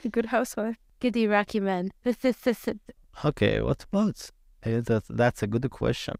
a good housewife good iraqi man okay what about uh, that's a good question